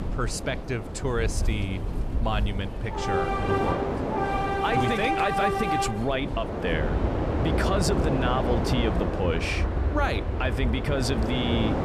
perspective touristy. Monument picture in the world. I think, think? I, th- I think it's right up there because of the novelty of the push. Right. I think because of the